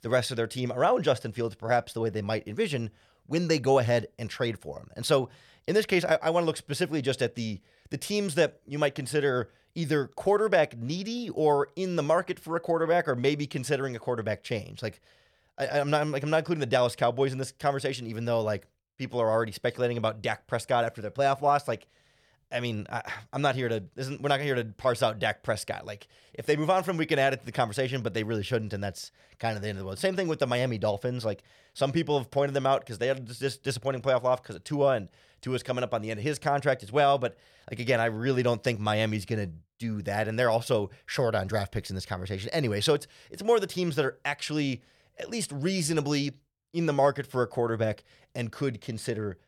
the rest of their team around Justin Fields, perhaps the way they might envision when they go ahead and trade for him. And so, in this case, I, I want to look specifically just at the the teams that you might consider either quarterback needy or in the market for a quarterback, or maybe considering a quarterback change. Like I, I'm not I'm like I'm not including the Dallas Cowboys in this conversation, even though like people are already speculating about Dak Prescott after their playoff loss. Like. I mean, I, I'm not here to. Is, we're not here to parse out Dak Prescott. Like, if they move on from, we can add it to the conversation. But they really shouldn't, and that's kind of the end of the world. Same thing with the Miami Dolphins. Like, some people have pointed them out because they had a dis- disappointing playoff loss because of Tua, and Tua coming up on the end of his contract as well. But like again, I really don't think Miami's going to do that, and they're also short on draft picks in this conversation anyway. So it's it's more the teams that are actually at least reasonably in the market for a quarterback and could consider.